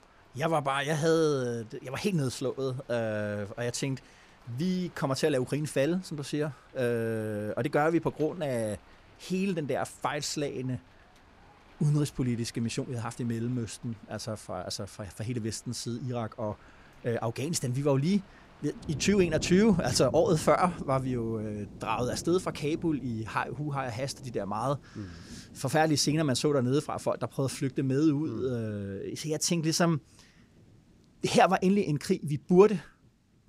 Jeg var bare, jeg havde, jeg var helt nedslået, øh, og jeg tænkte, vi kommer til at lave Ukraine falde, som du siger, øh, og det gør vi på grund af hele den der fejlslagende udenrigspolitiske mission, vi havde haft i Mellemøsten, altså fra, altså fra, fra hele Vestens side, Irak og Afghanistan. Vi var jo lige i 2021, altså året før, var vi jo øh, draget afsted fra Kabul i har jeg de der meget mm. forfærdelige scener, man så dernede fra, folk der prøvede at flygte med ud. Øh, så jeg tænkte ligesom, det her var endelig en krig, vi burde